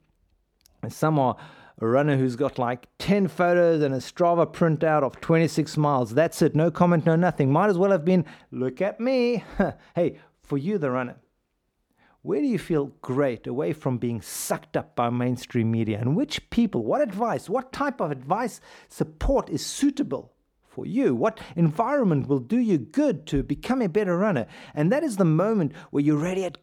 and some are a runner who's got like ten photos and a Strava printout of 26 miles. That's it. No comment. No nothing. Might as well have been. Look at me. hey, for you, the runner. Where do you feel great away from being sucked up by mainstream media? And which people? What advice? What type of advice support is suitable? For you what environment will do you good to become a better runner and that is the moment where you're ready at